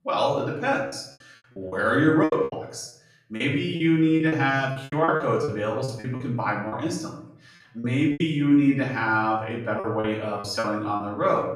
well, it depends. Where are your roadblocks? Maybe you need to have QR codes available so people can buy more instantly. Maybe you need to have a better way of selling on the road.